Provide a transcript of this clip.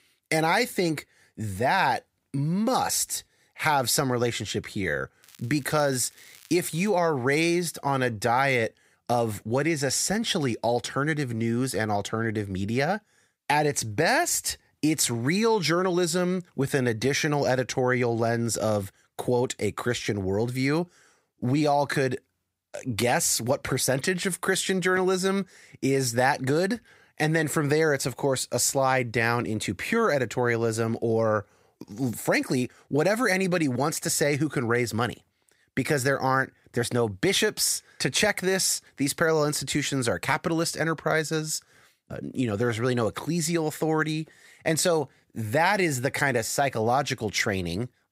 And I think that must have some relationship here because if you are raised on a diet of what is essentially alternative news and alternative media, at its best, it's real journalism with an additional editorial lens of, quote, a Christian worldview, we all could Guess what percentage of Christian journalism is that good? And then from there, it's of course a slide down into pure editorialism, or frankly, whatever anybody wants to say who can raise money because there aren't, there's no bishops to check this. These parallel institutions are capitalist enterprises. Uh, you know, there's really no ecclesial authority. And so that is the kind of psychological training